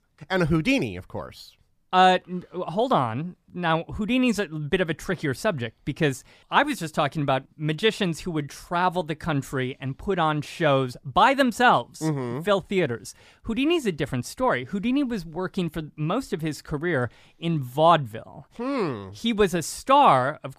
And a Houdini, of course. Uh, n- hold on. Now, Houdini's a bit of a trickier subject because I was just talking about magicians who would travel the country and put on shows by themselves, mm-hmm. fill theaters. Houdini's a different story. Houdini was working for most of his career in vaudeville. Hmm. He was a star, of